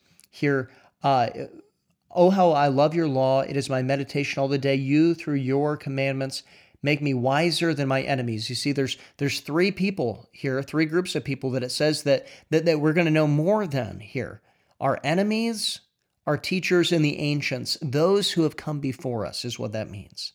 here uh, oh how i love your law it is my meditation all the day you through your commandments make me wiser than my enemies you see there's there's three people here three groups of people that it says that that, that we're going to know more than here our enemies our teachers in the ancients those who have come before us is what that means